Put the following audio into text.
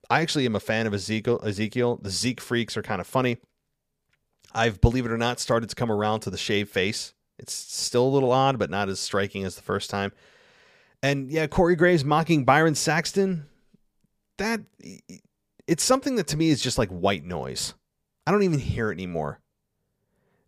I actually am a fan of Ezekiel Ezekiel. The Zeke freaks are kind of funny. I've believe it or not started to come around to the shave face. It's still a little odd, but not as striking as the first time. And yeah, Corey Graves mocking Byron Saxton, that it's something that to me is just like white noise. I don't even hear it anymore